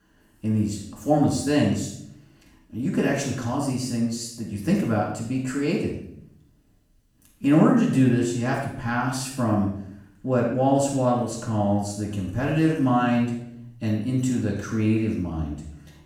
in these formless things, you could actually cause these things that you think about to be created. In order to do this, you have to pass from what Wallace Waddles calls the competitive mind and into the creative mind.